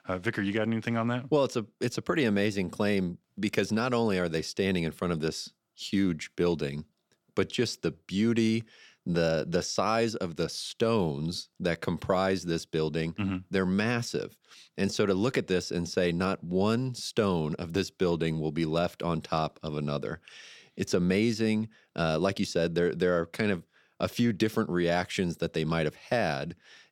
Uh, Vicar, you got anything on that? Well, it's a it's a pretty amazing claim because not only are they standing in front of this huge building, but just the beauty. The, the size of the stones that comprise this building—they're mm-hmm. massive—and so to look at this and say not one stone of this building will be left on top of another—it's amazing. Uh, like you said, there there are kind of a few different reactions that they might have had,